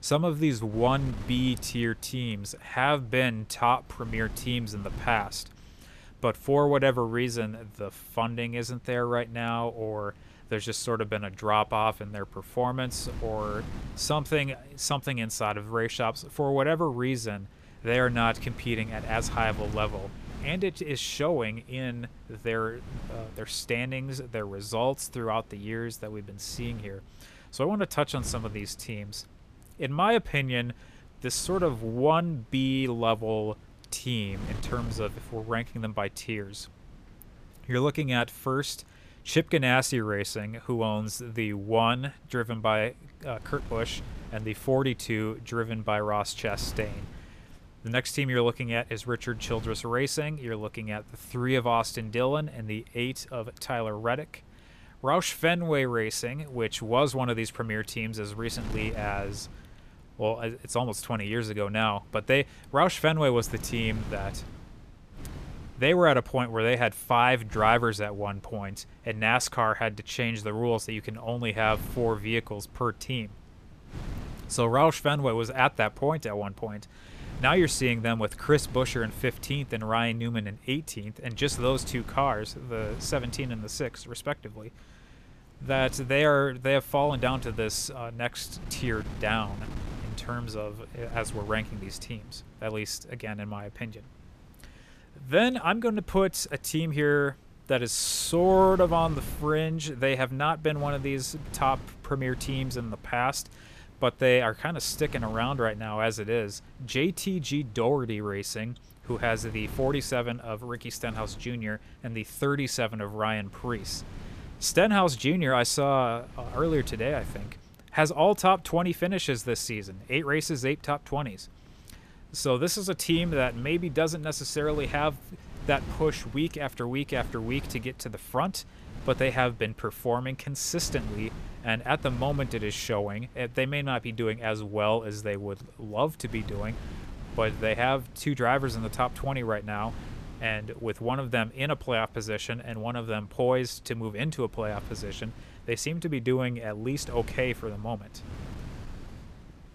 some of these 1b tier teams have been top premier teams in the past but for whatever reason the funding isn't there right now or there's just sort of been a drop off in their performance or something something inside of ray shops for whatever reason they are not competing at as high of a level and it is showing in their, uh, their standings their results throughout the years that we've been seeing here so i want to touch on some of these teams in my opinion, this sort of 1B level team, in terms of if we're ranking them by tiers, you're looking at first Chip Ganassi Racing, who owns the one driven by Kurt Busch and the 42 driven by Ross Chastain. The next team you're looking at is Richard Childress Racing. You're looking at the three of Austin Dillon and the eight of Tyler Reddick. Roush Fenway Racing, which was one of these premier teams as recently as, well, it's almost 20 years ago now, but they, Roush Fenway was the team that they were at a point where they had five drivers at one point, and NASCAR had to change the rules that you can only have four vehicles per team. So Roush Fenway was at that point at one point. Now you're seeing them with Chris Busher in 15th and Ryan Newman in 18th and just those two cars the 17 and the 6 respectively that they're they've fallen down to this uh, next tier down in terms of as we're ranking these teams at least again in my opinion. Then I'm going to put a team here that is sort of on the fringe. They have not been one of these top premier teams in the past. But they are kind of sticking around right now as it is. JTG Doherty Racing, who has the 47 of Ricky Stenhouse Jr. and the 37 of Ryan Priest. Stenhouse Jr., I saw earlier today, I think, has all top 20 finishes this season eight races, eight top 20s. So this is a team that maybe doesn't necessarily have that push week after week after week to get to the front. But they have been performing consistently. And at the moment, it is showing. They may not be doing as well as they would love to be doing, but they have two drivers in the top 20 right now. And with one of them in a playoff position and one of them poised to move into a playoff position, they seem to be doing at least okay for the moment.